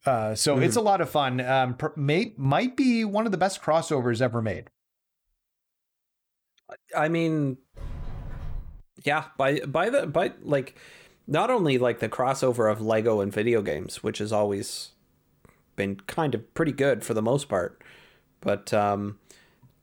so mm. it's a lot of fun. Um, per, may, might be one of the best crossovers ever made. I mean, yeah. By, by the, by like, not only like the crossover of Lego and video games, which has always been kind of pretty good for the most part, but um,